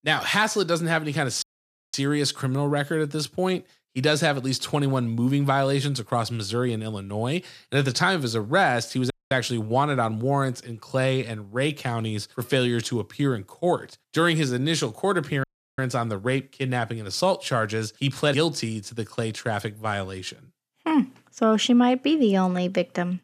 Now, Hasslett doesn't have any kind of serious criminal record at this point. He does have at least 21 moving violations across Missouri and Illinois and at the time of his arrest he was actually wanted on warrants in Clay and Ray counties for failure to appear in court. During his initial court appearance on the rape, kidnapping and assault charges, he pled guilty to the Clay traffic violation. Hmm. So she might be the only victim.